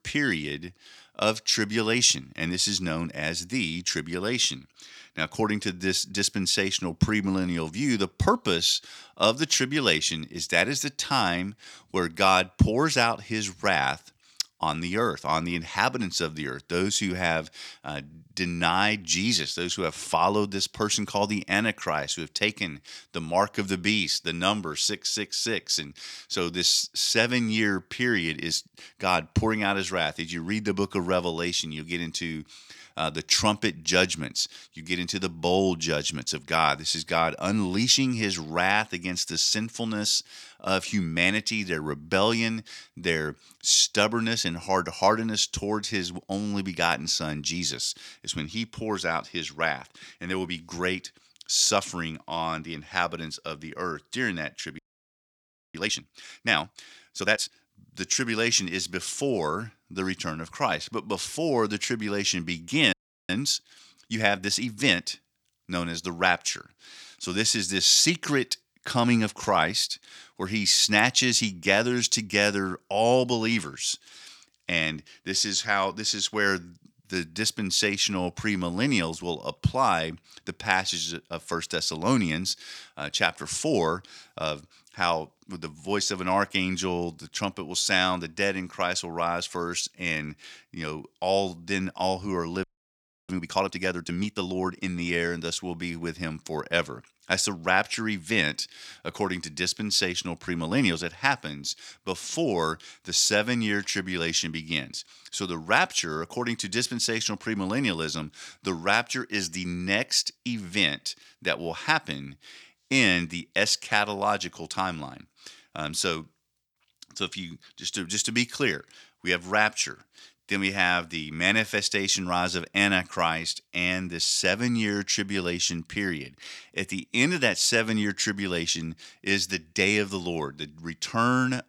period of tribulation and this is known as the tribulation According to this dispensational premillennial view, the purpose of the tribulation is that is the time where God pours out His wrath on the earth, on the inhabitants of the earth, those who have uh, denied Jesus, those who have followed this person called the Antichrist, who have taken the mark of the beast, the number six six six. And so, this seven-year period is God pouring out His wrath. As you read the Book of Revelation, you'll get into. Uh, the trumpet judgments. You get into the bold judgments of God. This is God unleashing his wrath against the sinfulness of humanity, their rebellion, their stubbornness and hard heartedness towards his only begotten son, Jesus. It's when he pours out his wrath. And there will be great suffering on the inhabitants of the earth during that tribulation. Now, so that's the tribulation is before the return of Christ but before the tribulation begins you have this event known as the rapture so this is this secret coming of Christ where he snatches he gathers together all believers and this is how this is where the dispensational premillennials will apply the passage of 1st Thessalonians uh, chapter 4 of how with the voice of an archangel, the trumpet will sound, the dead in Christ will rise first, and you know, all then all who are living will be caught up together to meet the Lord in the air, and thus will be with him forever. That's the rapture event according to dispensational premillennials. It happens before the seven-year tribulation begins. So the rapture, according to dispensational premillennialism, the rapture is the next event that will happen. In the eschatological timeline, um, so so if you just to, just to be clear, we have rapture. Then we have the manifestation, rise of Antichrist, and the seven year tribulation period. At the end of that seven year tribulation is the day of the Lord, the return